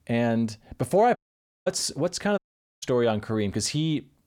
and before i what's what's kind of backstory on karim because he,